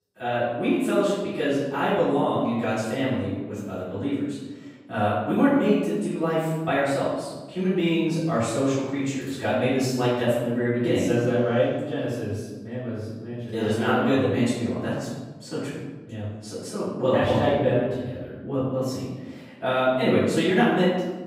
uh, we need fellowship because i belong in god's family with other believers uh, we weren't made to do life by ourselves human beings are social creatures god made us like that from the very beginning it says that right in genesis man was man should not it is be not alone. good that man should be alone that is so true yeah so so well pointed. better together well well seen uh, anyway so you're not meant to